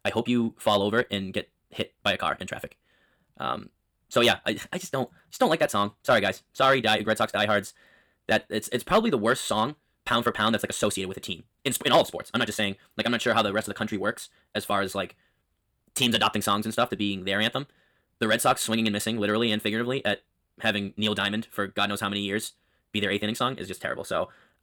I hope you fall over and get hit by a car in traffic. Um, so yeah, I I just don't just don't like that song. Sorry guys, sorry die Red Sox diehards. That it's it's probably the worst song pound for pound that's like associated with a team in in all of sports. I'm not just saying. Like I'm not sure how the rest of the country works, as far as like teams adopting songs and stuff to being their anthem. The Red Sox swinging and missing, literally and figuratively, at having Neil Diamond for God knows how many years be their eighth inning song is just terrible. So